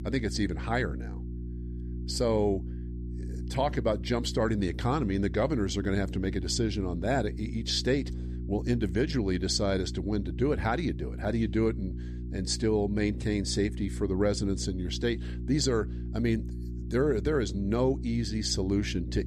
I think it's even higher now. So, talk about jump starting the economy. And the governors are going to have to make a decision on that. Each state will individually decide as to when to do it. How do you do it? How do you do it, and and still maintain safety for the residents in your state? These are, I mean. There, there is no easy solution to